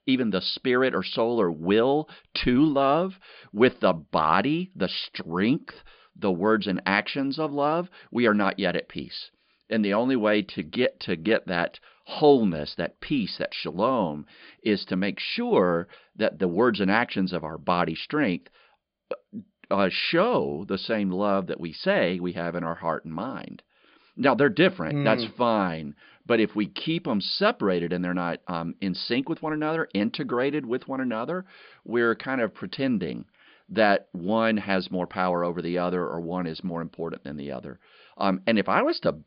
even the spirit or soul or will to love with the body the strength the words and actions of love we are not yet at peace and the only way to get to get that wholeness that peace that shalom is to make sure that the words and actions of our body strength uh, show the same love that we say we have in our heart and mind now they're different mm. that's fine but if we keep them separated and they're not um in sync with one another integrated with one another we're kind of pretending that one has more power over the other, or one is more important than the other. Um, and if I was to